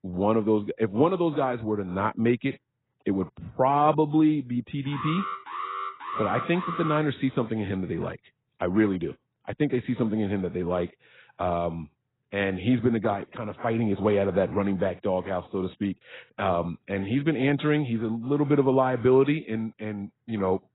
one of those if one of those guys were to not make it it would probably be TDP but I think that the Niners see something in him that they like I really do I think they see something in him that they like um, and he's been a guy kind of fighting his way out of that running back doghouse so to speak um, and he's been answering he's a little bit of a liability in and you know